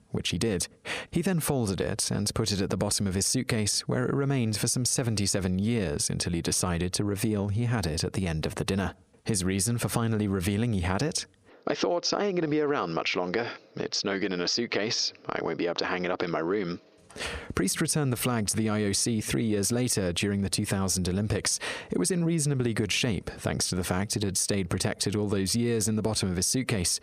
which he did. He then folded it and put it at the bottom of his suitcase, where it remained for some 77 years until he decided to reveal he had it at the end of the dinner. His reason for finally revealing he had it? I thought I ain't going to be around much longer. It's no good in a suitcase. I won't be able to hang it up in my room. Priest returned the flag to the IOC three years later during the 2000 Olympics. It was in reasonably good shape, thanks to the fact it had stayed protected all those years in the bottom of his suitcase.